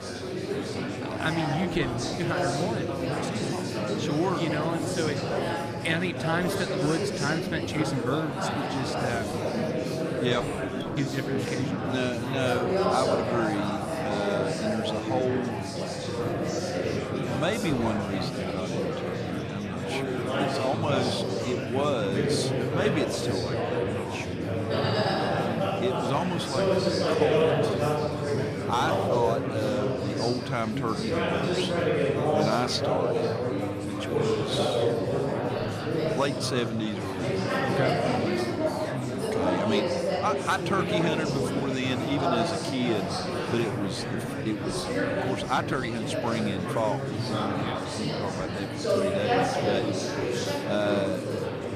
I mean, you can you can hunt every morning the whole season. Sure, you know, and so it. And I think time spent in the woods, time spent chasing birds, it just um, yeah gives you a different education. No, no, I would agree. Uh, and there is a whole maybe one reason I got into turkey hunting. I am not sure. It's almost it was, and maybe it's still like that. I am not sure. It was almost like a cult. Mm-hmm. I thought of the old time turkey hunters when I started, which was late 70s early 80s okay for me mm-hmm. okay i mean I, I turkey hunted before then even as a kid but it was the it was of course i turkey hunt spring and fall mm-hmm. and We could, yep. you know talk about that for three days yep. but